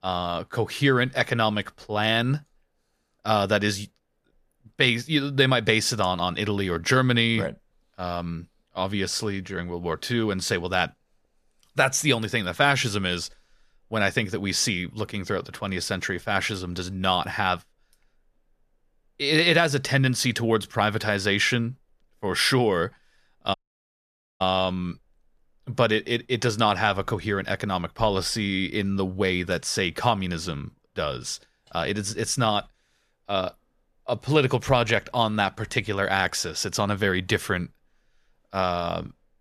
coherent economic plan uh, that is based they might base it on, on Italy or Germany right. um, obviously during World War II and say, well, that that's the only thing that fascism is when I think that we see looking throughout the twentieth century, fascism does not have it, it has a tendency towards privatization for sure. Um, but it, it it does not have a coherent economic policy in the way that say communism does. Uh, it is it's not uh, a political project on that particular axis. It's on a very different uh,